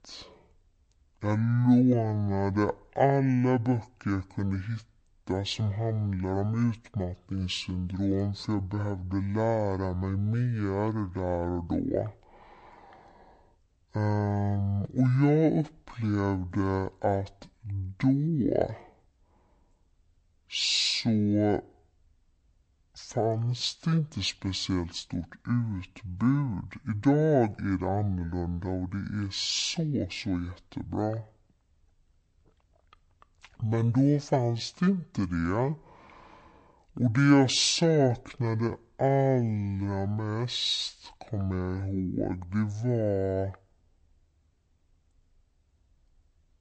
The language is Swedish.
Jag lånade alla böcker jag kunde hitta som handlar om utmattningssyndrom. För jag behövde lära mig mer där och då. Um, och jag upplevde att då så fanns det inte speciellt stort utbud. Idag är det annorlunda och det är så, så jättebra. Men då fanns det inte det. Och det jag saknade allra mest, kommer jag ihåg, det var